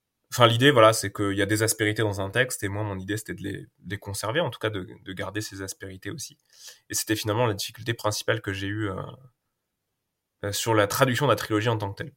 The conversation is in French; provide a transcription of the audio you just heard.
Enfin l'idée, voilà, c'est qu'il y a des aspérités dans un texte. et moi mon idée, c'était de les, de les conserver, en tout cas de, de garder ces aspérités aussi. Et c'était finalement la difficulté principale que j'ai eue euh, sur la traduction de la trilogie en tant que telle.